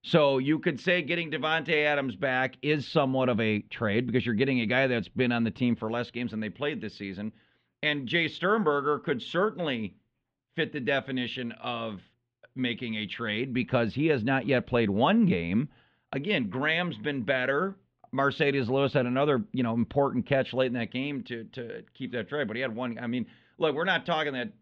So you could say getting Devonte Adams back is somewhat of a trade because you're getting a guy that's been on the team for less games than they played this season. And Jay Sternberger could certainly fit the definition of making a trade because he has not yet played one game. Again, Graham's been better. Mercedes Lewis had another you know important catch late in that game to to keep that trade, but he had one. I mean. Look, we're not talking that